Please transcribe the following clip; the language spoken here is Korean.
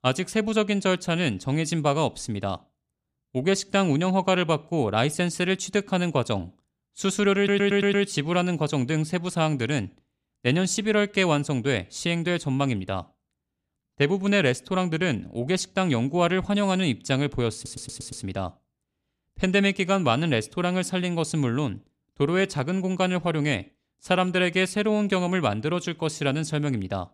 아직 세부적인 절차는 정해진 바가 없습니다. 5개 식당 운영 허가를 받고 라이센스를 취득하는 과정 수수료를 지불하는 과정 등 세부 사항들은 내년 11월께 완성돼 시행될 전망입니다. 대부분의 레스토랑들은 오개식당 연구화를 환영하는 입장을 보였습니다. 팬데믹 기간 많은 레스토랑을 살린 것은 물론 도로의 작은 공간을 활용해 사람들에게 새로운 경험을 만들어줄 것이라는 설명입니다.